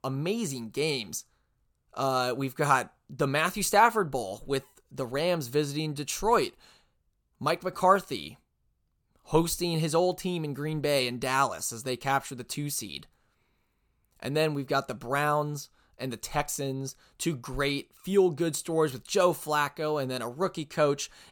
amazing games. Uh, we've got the Matthew Stafford Bowl with the Rams visiting Detroit. Mike McCarthy hosting his old team in Green Bay and Dallas as they capture the two seed. And then we've got the Browns and the Texans, two great feel-good stories with Joe Flacco and then a rookie coach